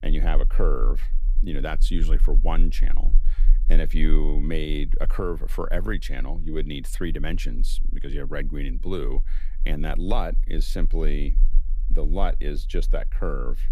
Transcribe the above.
and you have a curve, you know that's usually for one channel and if you made a curve for every channel, you would need three dimensions because you have red, green, and blue, and that lut is simply the lut is just that curve,